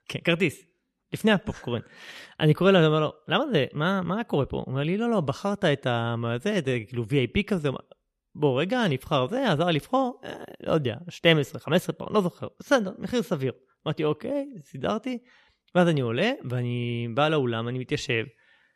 כרטיס. לפני הפופקורן. אני קורא לה, אני אומר לו, למה זה, מה קורה פה? הוא אומר לי, לא, לא, בחרת את ה... זה, כאילו VIP כזה. בוא רגע, נבחר זה, עזר לבחור, לא יודע, 12, 15 פעם, לא זוכר, בסדר, מחיר סביר. אמרתי, אוקיי, סידרתי, ואז אני עולה, ואני בא לאולם, אני מתיישב,